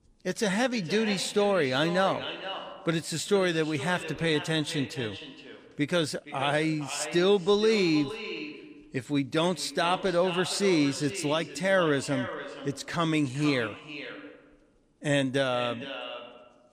It's a heavy duty story, I know, but it's a story that we have to pay attention to because I still believe if we don't stop it overseas, it's like terrorism. It's coming here. And uh,